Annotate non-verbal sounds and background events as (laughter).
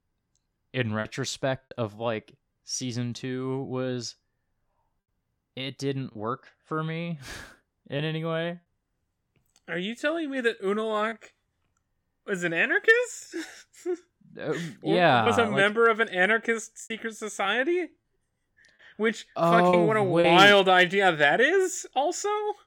in retrospect of like season two was—it didn't work for me (laughs) in any way are you telling me that unalak was an anarchist (laughs) uh, yeah (laughs) was a like, member of an anarchist secret society which oh, fucking what a wait. wild idea that is also